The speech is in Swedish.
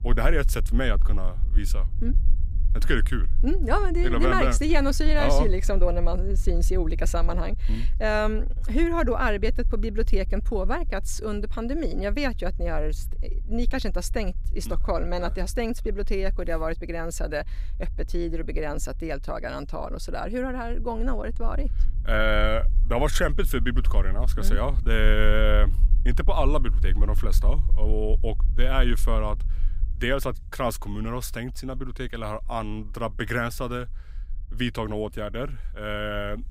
och det här är ett sätt för mig att kunna visa mm. Jag tycker det är kul. Mm, ja, det, det, det märks, det ja, ja. Ju liksom sig när man syns i olika sammanhang. Mm. Um, hur har då arbetet på biblioteken påverkats under pandemin? Jag vet ju att ni har... Ni kanske inte har stängt i Stockholm, mm. men att det har stängts bibliotek och det har varit begränsade öppettider och begränsat deltagarantal och så där. Hur har det här gångna året varit? Uh, det har varit kämpigt för bibliotekarierna, ska jag mm. säga. Det, inte på alla bibliotek, men de flesta. Och, och det är ju för att Dels att kranskommuner har stängt sina bibliotek eller har andra begränsade vidtagna åtgärder.